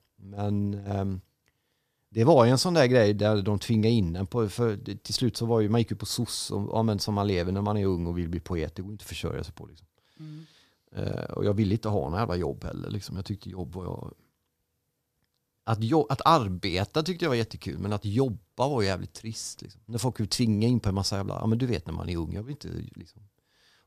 Men, det var ju en sån där grej där de tvingade in en på, för till slut så var ju, man gick ju på SOS och, ja men, som man lever när man är ung och vill bli poet, det går inte försörja sig på. Liksom. Mm. Uh, och jag ville inte ha några jävla jobb heller. Liksom. Jag tyckte jobb var... Jag... Att, jobba, att arbeta tyckte jag var jättekul, men att jobba var jävligt trist. Liksom. När folk du tvinga in på en massa jävla, ja men du vet när man är ung, jag vill inte... Liksom.